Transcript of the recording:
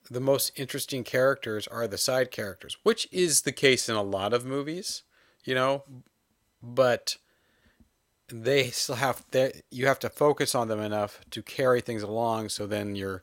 the most interesting characters are the side characters, which is the case in a lot of movies, you know? But they still have that you have to focus on them enough to carry things along so then your